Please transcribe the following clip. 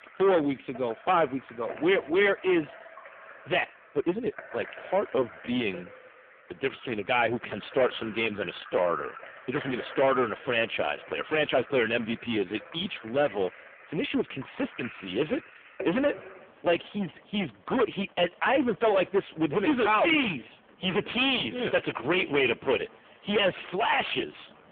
four weeks ago, five weeks ago, where, where is that? But isn't it like part of being the difference between a guy who can start some games and a starter? The difference between a starter and a franchise player, A franchise player, and MVP is at each level. It's an issue of consistency, is it? Isn't it like he's he's good? He I even felt like this with him he's in college. He's a tease. He's a tease. Yeah. That's a great way to put it. He has flashes.